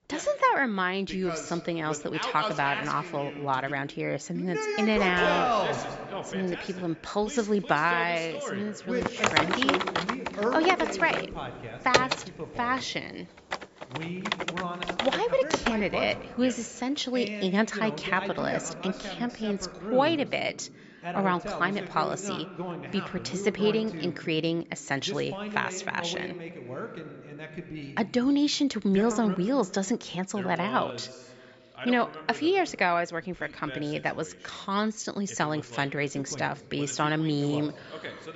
doesn't that remind you of something else that we talk about an awful lot around here? Something that's in and out, something that people impulsively buy, something that's really trendy? Oh, yeah, that's right. Fast fashion. Why would a candidate who is essentially anti capitalist and campaigns quite a bit? Around climate policy, be participating in creating essentially fast fashion. A donation to Meals on Wheels doesn't cancel that out. You know, a few years ago, I was working for a company that was constantly selling fundraising stuff based on a meme